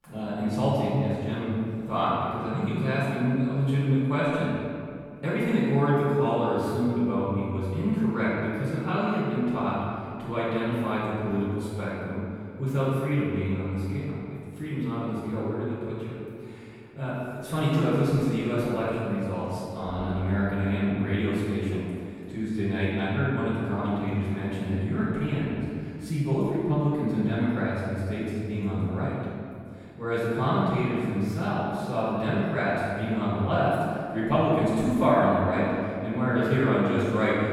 uh, insulting, as Jim thought, because I think he was asking a legitimate question. Everything that Gord, the caller, assumed about me was incorrect because of how he had been taught to identify the political spectrum. Without freedom being on the scale. If the freedom's not on the scale, where do they put you? Uh, it's funny, too. I was listening to the US election results on an American AM radio station Tuesday night, and I heard one of the commentators mention that Europeans see both Republicans and Democrats in the States as being on the right, whereas the commentators themselves saw the Democrats as being on the left, the Republicans too far on the right, and whereas here on Just Right,